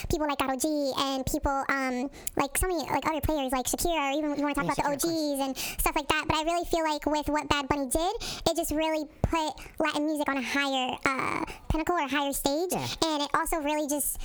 people like Garo G and people um, like so many like other players like Shakira or even you want to talk yeah, about Shakira, the OGs and stuff like that. But I really feel like with what Bad Bunny did, it just really put latin music on a higher uh pinnacle or higher stage yeah. and it also really just